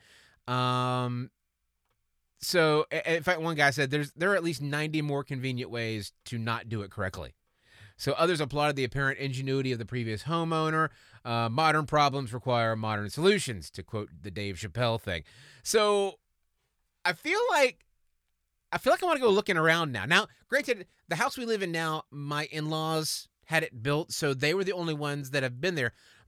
Um So in fact, one guy said there's there are at least 90 more convenient ways to not do it correctly. So others applauded the apparent ingenuity of the previous homeowner. Uh modern problems require modern solutions, to quote the Dave Chappelle thing. So I feel like I feel like I want to go looking around now. Now, granted, the house we live in now, my in-laws had it built, so they were the only ones that have been there.